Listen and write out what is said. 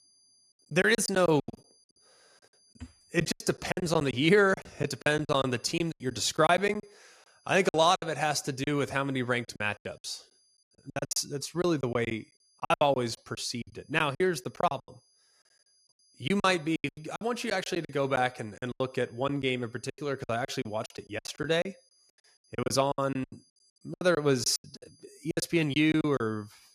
There is no. It just depends on the year. It depends on the team that you're describing. I think a lot of it has to do with how many ranked matchups. And that's, that's really the way I've always perceived it. Now, here's the problem. You might be. I want you actually to go back and, and look at one game in particular because I actually watched it yesterday. It was on whether it was ESPNU or